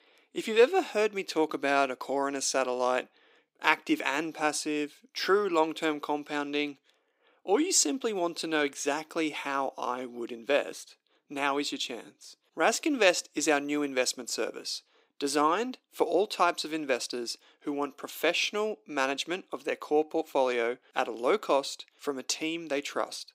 If you've ever heard me talk about a core and a satellite, active and passive, true long term compounding, or you simply want to know exactly how I would invest, now is your chance. Rask Invest is our new investment service designed for all types of investors who want professional management of their core portfolio at a low cost from a team they trust.